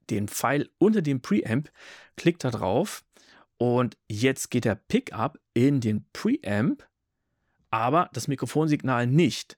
den Pfeil unter dem Preamp, klicke da drauf und jetzt geht der Pickup in den Preamp, aber das Mikrofonsignal nicht